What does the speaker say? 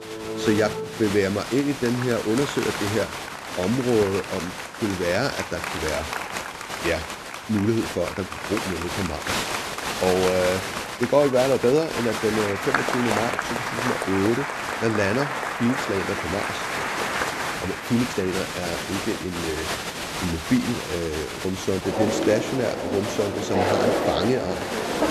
Så jeg bevæger mig ind i den her undersøger det her område om kunne det være at der kunne være ja, mulighed for at der kunne gro noget på Mars. Og øh, det går ikke værre bedre end at den 25. maj 2008 der lander Phoenix lander på Mars. Og phoenix Laner er ikke en, en mobil øh, rumsonde, det er en stationær rumsonde, som har en fangearm,